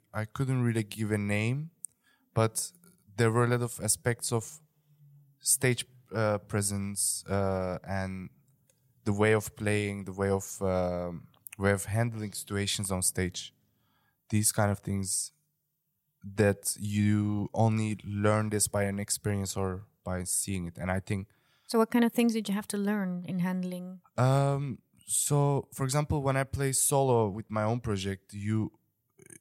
I couldn't really give a name, but there were a lot of aspects of stage uh, presence uh, and the way of playing, the way of uh, way of handling situations on stage these kind of things that you only learn this by an experience or by seeing it and i think so what kind of things did you have to learn in handling um, so for example when i play solo with my own project you